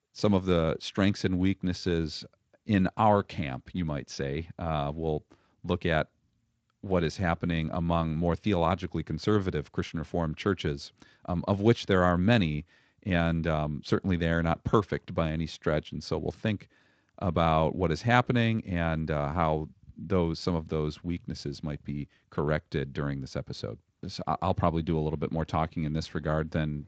some of the strengths and weaknesses in our camp, you might say. Uh, We'll look at what is happening among more theologically conservative Christian Reformed churches, um, of which there are many, and um, certainly they are not perfect by any stretch. And so, we'll think about what is happening and uh, how. Those some of those weaknesses might be corrected during this episode. So I'll probably do a little bit more talking in this regard than